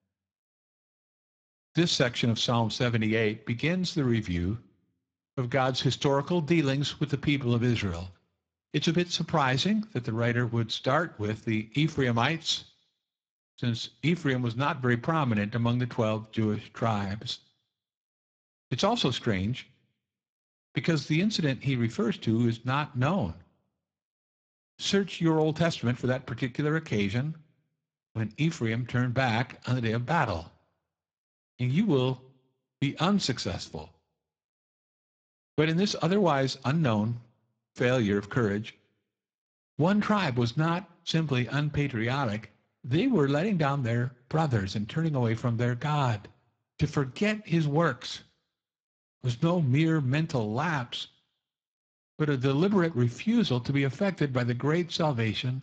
This section of Psalm 78 begins the review of God's historical dealings with the people of Israel. It's a bit surprising that the writer would start with the Ephraimites, since Ephraim was not very prominent among the 12 Jewish tribes. It's also strange because the incident he refers to is not known. Search your Old Testament for that particular occasion when Ephraim turned back on the day of battle, and you will be unsuccessful. But in this otherwise unknown failure of courage, one tribe was not simply unpatriotic, they were letting down their brothers and turning away from their God to forget his works. Was no mere mental lapse, but a deliberate refusal to be affected by the great salvation